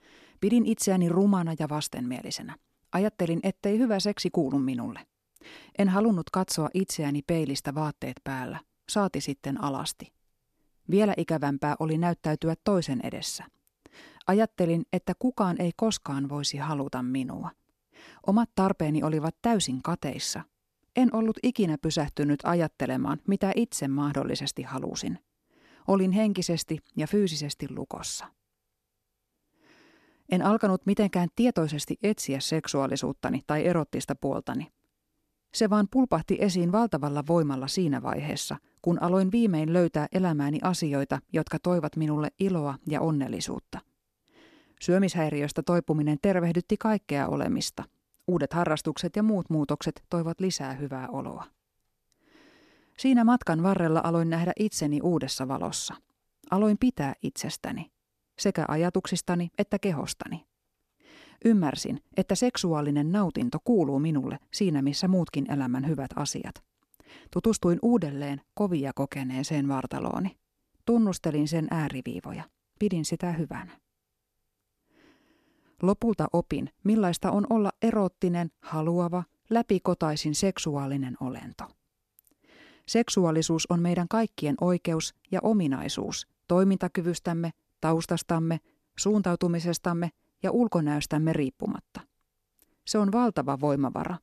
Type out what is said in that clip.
Pidin itseäni rumana ja vastenmielisenä. Ajattelin, ettei hyvä seksi kuulu minulle. En halunnut katsoa itseäni peilistä vaatteet päällä, saati sitten alasti. Vielä ikävämpää oli näyttäytyä toisen edessä ajattelin, että kukaan ei koskaan voisi haluta minua. Omat tarpeeni olivat täysin kateissa. En ollut ikinä pysähtynyt ajattelemaan, mitä itse mahdollisesti halusin. Olin henkisesti ja fyysisesti lukossa. En alkanut mitenkään tietoisesti etsiä seksuaalisuuttani tai erottista puoltani. Se vaan pulpahti esiin valtavalla voimalla siinä vaiheessa, kun aloin viimein löytää elämääni asioita, jotka toivat minulle iloa ja onnellisuutta. Syömishäiriöstä toipuminen tervehdytti kaikkea olemista. Uudet harrastukset ja muut muutokset toivat lisää hyvää oloa. Siinä matkan varrella aloin nähdä itseni uudessa valossa. Aloin pitää itsestäni, sekä ajatuksistani että kehostani. Ymmärsin, että seksuaalinen nautinto kuuluu minulle siinä, missä muutkin elämän hyvät asiat. Tutustuin uudelleen kovia kokeneeseen vartalooni. Tunnustelin sen ääriviivoja. Pidin sitä hyvänä. Lopulta opin millaista on olla erottinen, haluava, läpikotaisin seksuaalinen olento. Seksuaalisuus on meidän kaikkien oikeus ja ominaisuus, toimintakyvystämme, taustastamme, suuntautumisestamme ja ulkonäöstämme riippumatta. Se on valtava voimavara,